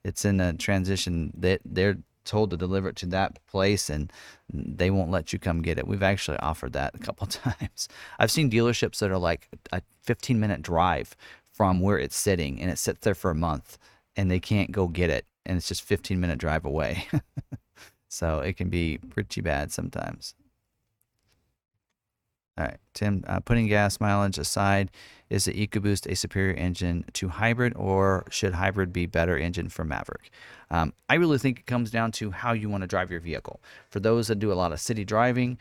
it's in a transition that they, they're told to deliver it to that place and they won't let you come get it we've actually offered that a couple of times i've seen dealerships that are like a 15 minute drive from where it's sitting and it sits there for a month and they can't go get it and it's just 15 minute drive away so it can be pretty bad sometimes all right, Tim, uh, putting gas mileage aside, is the EcoBoost a superior engine to hybrid or should hybrid be better engine for Maverick? Um, I really think it comes down to how you wanna drive your vehicle. For those that do a lot of city driving,